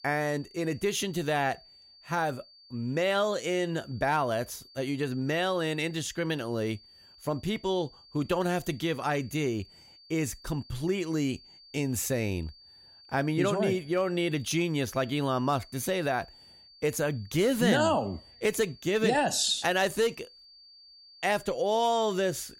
in addition to that have mail-in ballots that you just mail in indiscriminately from people who don't have to give ID is completely insane. I mean you Enjoy. don't need you don't need a genius like Elon Musk to say that. It's a given. No. It's a given. Yes. And I think after all this